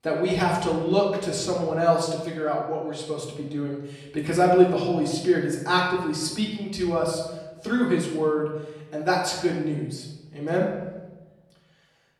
That we have to look to someone else to figure out what we're supposed to be doing because I believe the Holy Spirit is actively speaking to us through His Word, and that's good news. Amen?